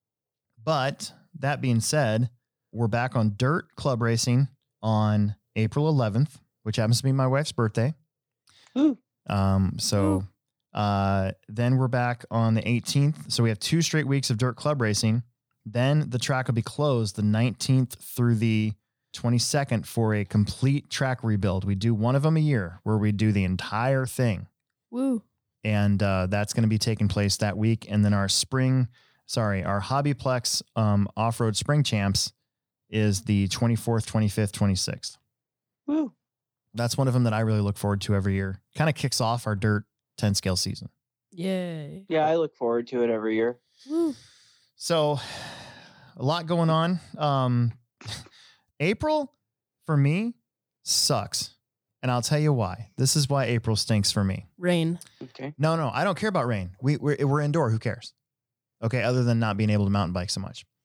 but that being said we're back on dirt club racing on april 11th which happens to be my wife's birthday Ooh. Um. so Ooh. Uh then we're back on the 18th. So we have two straight weeks of dirt club racing. Then the track will be closed the 19th through the 22nd for a complete track rebuild. We do one of them a year where we do the entire thing. Woo. And uh that's going to be taking place that week and then our spring, sorry, our Hobbyplex um off-road spring champs is the 24th, 25th, 26th. Woo. That's one of them that I really look forward to every year. Kind of kicks off our dirt Ten scale season, yay! Yeah, I look forward to it every year. Woo. So, a lot going on. Um, April for me sucks, and I'll tell you why. This is why April stinks for me. Rain, okay? No, no, I don't care about rain. We we're, we're indoor. Who cares? Okay, other than not being able to mountain bike so much.